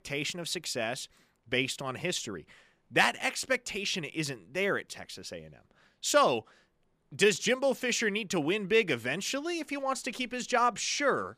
of success based on history. That expectation isn't there at Texas A and M. So, does Jimbo Fisher need to win big eventually if he wants to keep his job? Sure,